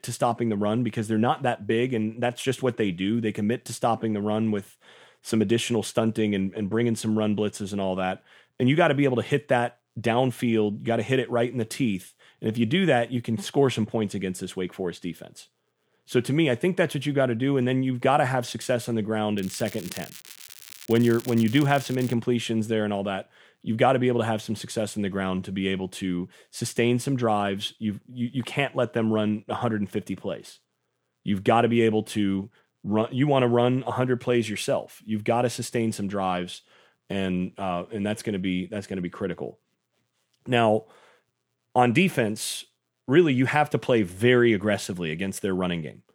to stopping the run because they're not that big. And that's just what they do. They commit to stopping the run with some additional stunting and, and bringing some run blitzes and all that. And you got to be able to hit that downfield. You got to hit it right in the teeth. And if you do that, you can score some points against this Wake Forest defense. So to me, I think that's what you got to do. And then you've got to have success on the ground in second and 10. When, you're, when you do have some incompletions there and all that, you've got to be able to have some success in the ground to be able to sustain some drives. You've, you, you can't let them run 150 plays. You've got to be able to run, you want to run 100 plays yourself. You've got to sustain some drives, and, uh, and that's, going to be, that's going to be critical. Now, on defense, really, you have to play very aggressively against their running game